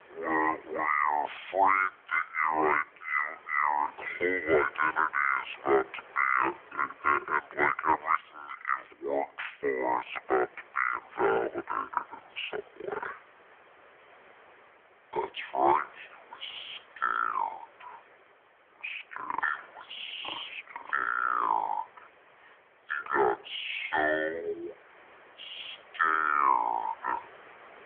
Where, where you're afraid that your your whole identity is about to be, and like everything that you've worked for is about to be invalidated in some way. That's right. He was scared. He was scared. He was, he was very scared. scared. He mm-hmm. got so. Scared